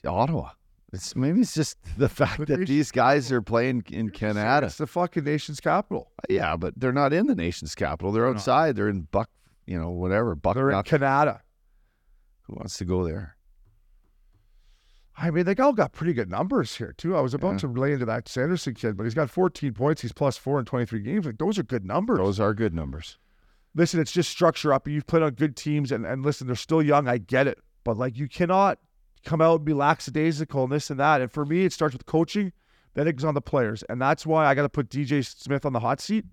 Ottawa. It's Maybe it's just the fact that these team guys team? are playing in you're Canada. It's the fucking nation's capital. Yeah, but they're not in the nation's capital. They're outside. They're, they're in Buck, you know, whatever, buck they're in Canada. Who wants to go there? I mean, they got all got pretty good numbers here, too. I was about yeah. to relay into that Sanderson kid, but he's got 14 points. He's plus four in 23 games. Like Those are good numbers. Those are good numbers. Listen, it's just structure up. You've played on good teams, and, and listen, they're still young. I get it. But like you cannot come out and be lackadaisical and this and that. And for me, it starts with coaching, then it goes on the players. And that's why I got to put DJ Smith on the hot seat.